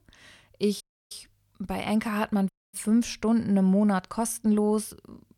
Ich, bei Anchor hat man fünf Stunden im Monat kostenlos,